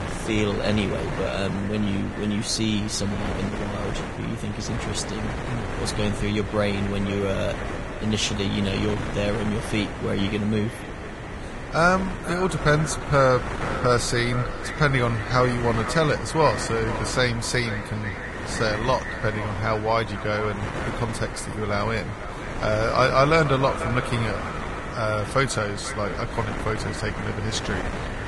feel anyway but um when you when you see someone out in the wild who you think is interesting mm. what's going through your brain when you are uh, initially you know you're there on your feet where are you going to move um it all depends per per scene depending on how you want to tell it as well so the same scene can say a lot depending on how wide you go and the context that you allow in uh, I, I learned a lot from looking at uh photos like iconic photos taken over history